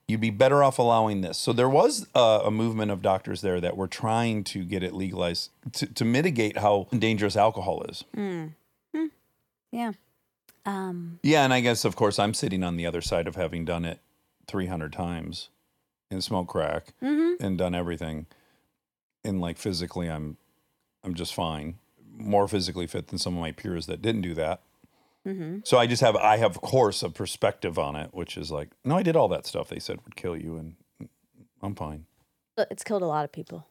You'd be better off allowing this so there was a, a movement of doctors there that were trying to get it legalized to, to mitigate how dangerous alcohol is mm. Mm. yeah um. yeah and I guess of course I'm sitting on the other side of having done it 300 times and smoke crack mm-hmm. and done everything and like physically i'm I'm just fine more physically fit than some of my peers that didn't do that. Mm-hmm. So, I just have, I have, course of course, a perspective on it, which is like, no, I did all that stuff they said would kill you, and I'm fine. It's killed a lot of people